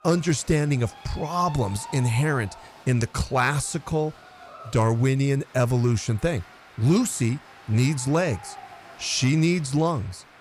understanding of problems inherent in the classical Darwinian evolution thing. Lucy needs legs, she needs lungs